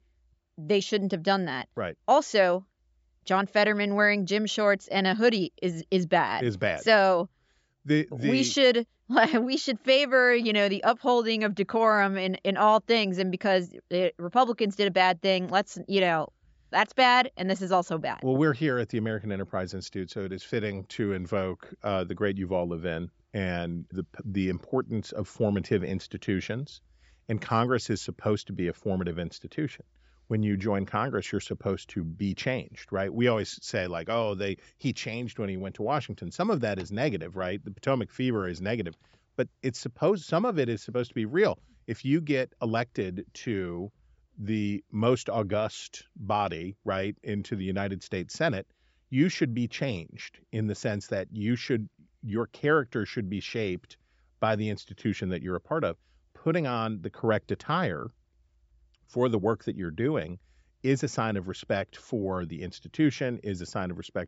they shouldn't have done that. Right. Also, John Fetterman wearing gym shorts and a hoodie is, is bad. Is bad. So. The, the... We should, we should favor, you know, the upholding of decorum in, in all things, and because the Republicans did a bad thing, let's, you know, that's bad, and this is also bad. Well, we're here at the American Enterprise Institute, so it is fitting to invoke uh, the great you've all in, and the, the importance of formative institutions, and Congress is supposed to be a formative institution when you join congress you're supposed to be changed right we always say like oh they he changed when he went to washington some of that is negative right the potomac fever is negative but it's supposed some of it is supposed to be real if you get elected to the most august body right into the united states senate you should be changed in the sense that you should your character should be shaped by the institution that you're a part of putting on the correct attire for the work that you're doing, is a sign of respect for the institution. Is a sign of